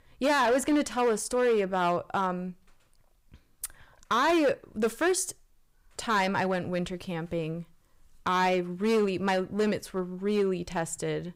yeah i was gonna tell a story about um, i the first time i went winter camping i really my limits were really tested